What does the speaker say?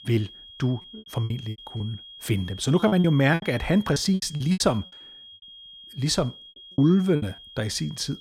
vil du formentlig kunne finde dem. Så nu kan man jo mærke, at han præcis ligesom ligesom ulvene, der i sin tid